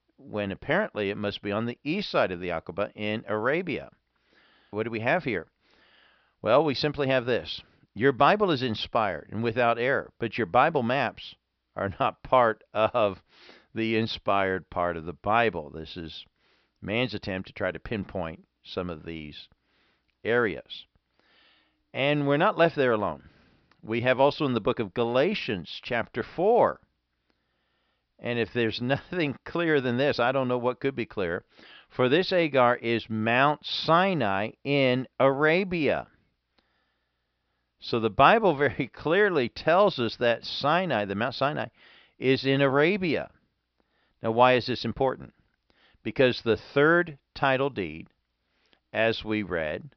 when apparently it must be on the east side of the Aquaba in Arabia. What do we have here? Well, we simply have this. Your Bible is inspired and without error, but your Bible maps are not part of the inspired part of the Bible. This is man's attempt to try to pinpoint some of these areas. And we're not left there alone. We have also in the book of Galatians, chapter 4. And if there's nothing clearer than this, I don't know what could be clearer. For this agar is Mount Sinai in Arabia. So, the Bible very clearly tells us that Sinai, the Mount Sinai, is in Arabia. Now, why is this important? Because the third title deed, as we read